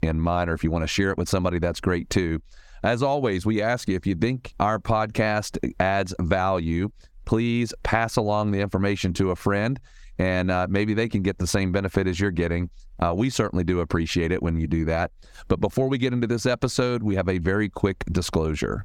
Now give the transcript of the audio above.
in mind. Or if you want to share it with somebody, that's great too. As always, we ask you if you think our podcast adds value, please pass along the information to a friend. And uh, maybe they can get the same benefit as you're getting. Uh, we certainly do appreciate it when you do that. But before we get into this episode, we have a very quick disclosure.